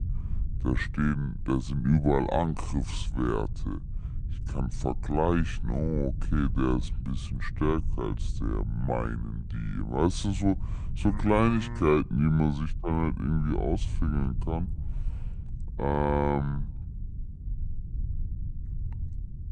Da, stehen, da sind überall Angriffswerte. Ich kann vergleichen, oh, okay, der ist ein bisschen stärker als der, meinen die. Weißt du, so, so mhm. Kleinigkeiten, die man sich dann halt irgendwie ausfingern kann. Ähm,